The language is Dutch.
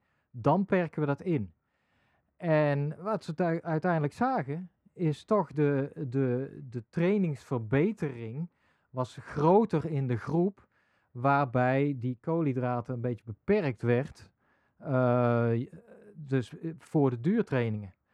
dan perken we dat in. En wat ze t- uiteindelijk zagen, is toch de, de, de trainingsverbetering was groter in de groep, waarbij die koolhydraten een beetje beperkt werd uh, dus voor de duurtrainingen